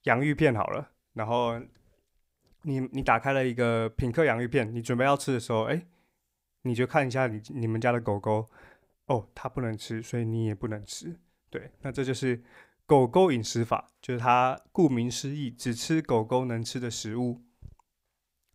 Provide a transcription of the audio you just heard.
洋芋片好了，然后你你打开了一个品客洋芋片，你准备要吃的时候，哎，你就看一下你你们家的狗狗，哦，它不能吃，所以你也不能吃。对，那这就是狗狗饮食法，就是它顾名思义，只吃狗狗能吃的食物